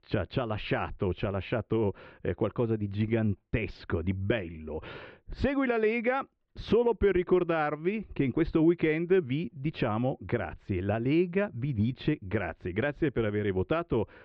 ci, ha, ci ha lasciato ci ha lasciato eh, qualcosa di gigantesco di bello segui la lega solo per ricordarvi che in questo weekend vi diciamo grazie la lega vi dice grazie grazie per aver votato